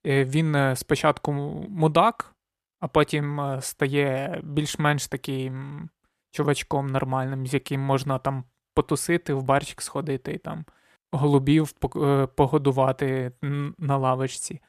Він спочатку мудак, а потім стає більш-менш таким чувачком нормальним, з яким можна там потусити в барчик сходити, там, голубів погодувати на лавочці.